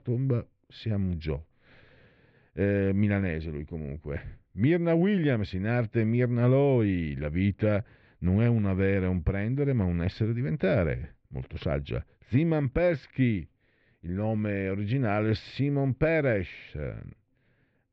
tomba sia Mugiò, eh, Milanese lui comunque. Mirna Williams in arte Mirna Loi, la vita non è un avere e un prendere, ma un essere diventare molto saggia, Simon Persky, il nome originale, Simon Peres, eh,